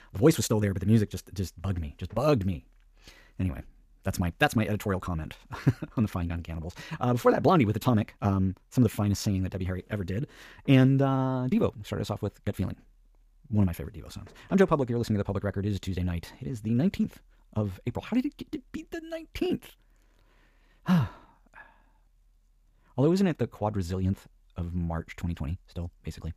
the voice was still there but the music just just bugged me just bugged me anyway that's my that's my editorial comment on the fine gun cannibals uh, before that blondie with atomic um, some of the finest singing that debbie harry ever did and uh devo started us off with gut feeling one of my favorite devo songs i'm joe public you're listening to the public record it is tuesday night it is the 19th of april how did it get to be the 19th although isn't it the quadrazillionth of march 2020 still basically